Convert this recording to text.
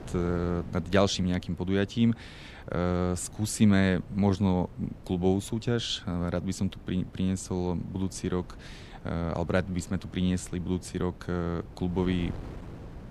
nad ďalším nejakým podujatím. Skúsime možno klubovú sú Ťaž. Rád by som tu priniesol budúci rok, alebo rád by sme tu priniesli budúci rok klubový,